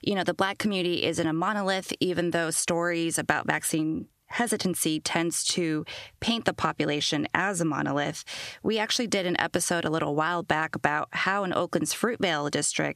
you know the black community isn't a monolith even though stories about vaccine hesitancy tends to paint the population as a monolith we actually did an episode a little while back about how in oakland's fruitvale